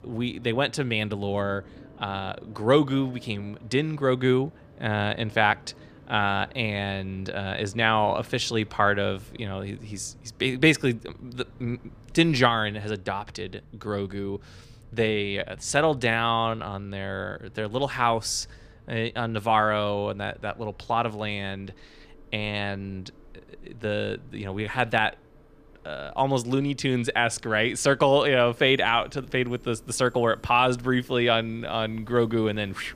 we they went to Mandalore. Uh, Grogu became Din Grogu. Uh, in fact. Uh, and uh, is now officially part of you know he, he's he's basically the din Djarin has adopted grogu they settled down on their their little house on navarro and that that little plot of land and the you know we had that uh, almost looney tunes-esque right circle you know fade out to the, fade with the, the circle where it paused briefly on on grogu and then